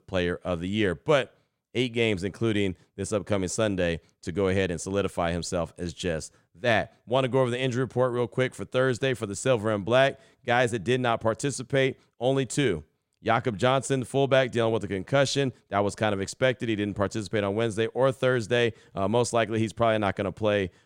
player of the year. But eight games, including this upcoming Sunday, to go ahead and solidify himself as just that. Want to go over the injury report real quick for Thursday for the Silver and Black guys that did not participate, only two. Jacob Johnson, the fullback, dealing with a concussion. That was kind of expected. He didn't participate on Wednesday or Thursday. Uh, most likely, he's probably not going to play